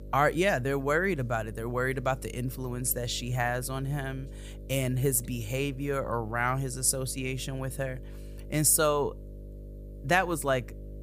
are yeah, they're worried about it. They're worried about the influence that she has on him and his behavior around his association with her. And so, that was like